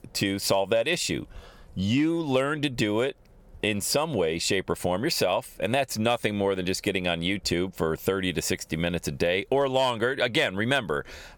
to solve that issue. You learn to do it. In some way, shape, or form, yourself. And that's nothing more than just getting on YouTube for 30 to 60 minutes a day or longer. Again, remember